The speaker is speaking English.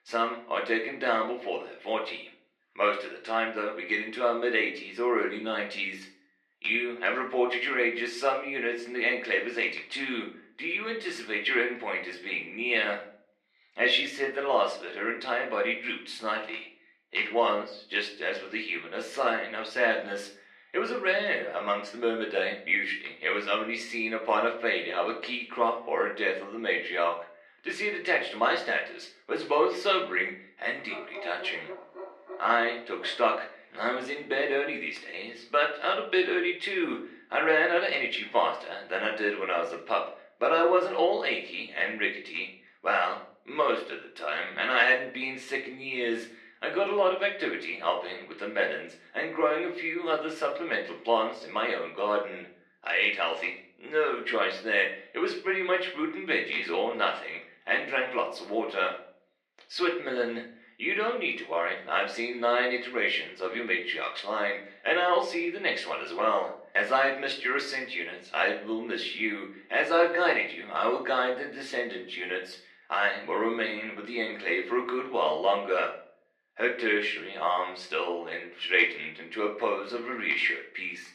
Some are taken down before they're forty. Most of the time though, we get into our mid-80s or early 90s. You have reported your age as some units in the enclave as 82. Do you anticipate your end point as being near? As she said the last bit, her entire body drooped slightly. It was, just as with the human, a sign of sadness. It was a rare amongst the Myrmidae. Usually, it was only seen upon a failure of a key crop or a death of the matriarch. To see it attached to my status was both sobering and deeply touching. I took stock. I was in bed early these days, but out of bed early too. I ran out of energy faster than I did when I was a pup, but I wasn't all achy and rickety. Well, most of the time, and I hadn't been sick in years. I got a lot of activity helping with the melons and growing a few other supplemental plants in my own garden. I ate healthy. No choice there. It was pretty much fruit and veggies or nothing, and drank lots of water. Switmelon. You don't need to worry. I've seen nine iterations of your matriarch's line, and I'll see the next one as well. As I've missed your ascent units, I will miss you. As I've guided you, I will guide the descendant units. I will remain with the enclave for a good while longer. Her tertiary arms still then straightened into a pose of a reassured peace.